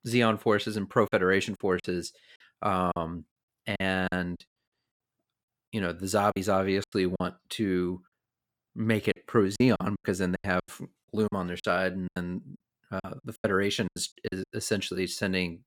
Xeon forces and pro federation forces. Um, and, you know, the zombies obviously want to, Make it pro Zeon because then they have Loom on their side, and then uh, the Federation is is essentially sending